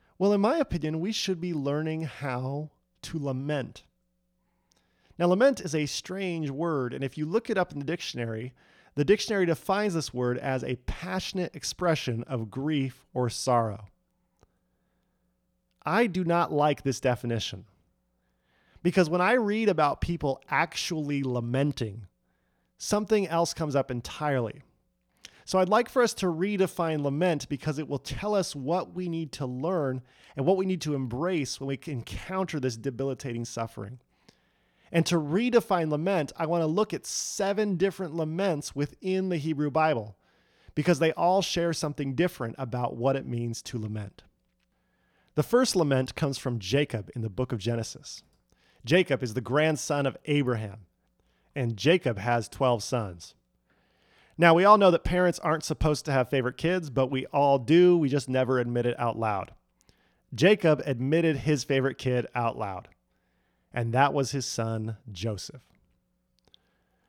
well in my opinion we should be learning how to lament now, lament is a strange word, and if you look it up in the dictionary, the dictionary defines this word as a passionate expression of grief or sorrow. I do not like this definition, because when I read about people actually lamenting, something else comes up entirely. So I'd like for us to redefine lament because it will tell us what we need to learn and what we need to embrace when we encounter this debilitating suffering. And to redefine lament, I want to look at seven different laments within the Hebrew Bible, because they all share something different about what it means to lament. The first lament comes from Jacob in the book of Genesis. Jacob is the grandson of Abraham, and Jacob has 12 sons. Now, we all know that parents aren't supposed to have favorite kids, but we all do. We just never admit it out loud. Jacob admitted his favorite kid out loud. And that was his son Joseph.